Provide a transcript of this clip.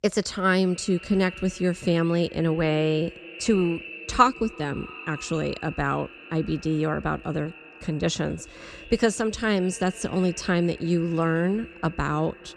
it's a time to connect with your family in a way to talk with them actually about IBD or about other conditions. Because sometimes that's the only time that you learn about